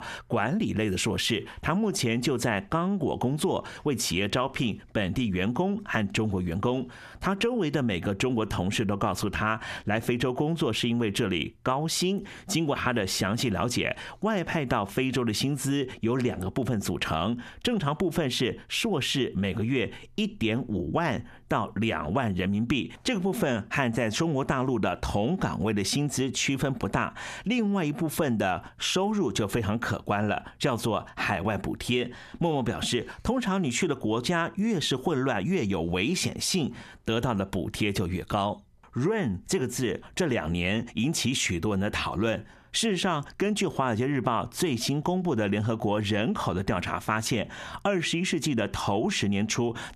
，管理类的硕士。他目前就在刚果工作，为企业招聘本地员工和中国员工。他周围的每个中国同事都告诉他，来非洲工作是因为这里高薪。经过他的详细了解，外派到非洲的薪资由两个部分组成：正常部分是硕士每个月一点五万。到两万人民币，这个部分和在中国大陆的同岗位的薪资区分不大。另外一部分的收入就非常可观了，叫做海外补贴。默默表示，通常你去的国家越是混乱、越有危险性，得到的补贴就越高。Run 这个字这两年引起许多人的讨论。事实上，根据《华尔街日报》最新公布的联合国人口的调查发现，二十一世纪的头十年初